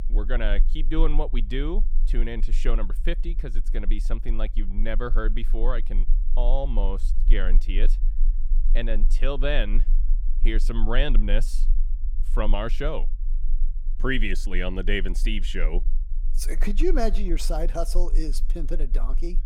we're going to keep doing what we do. Tune in to show number 50 because it's going to be something like you've never heard before. I can. Almost guarantee it. And until then, here's some randomness from our show. Previously on the Dave and Steve show. So could you imagine your side hustle is pimping a donkey? Uh,